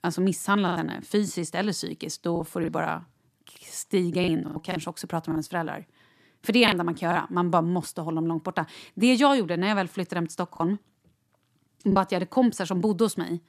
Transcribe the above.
alltså misshandlat henne fysiskt eller psykiskt, då får du bara stiga in och kanske också prata med hennes föräldrar. För det är enda Man kan göra. Man bara måste hålla dem långt borta. Det jag gjorde När jag väl flyttade hem till Stockholm var att jag hade kompisar som bodde hos mig.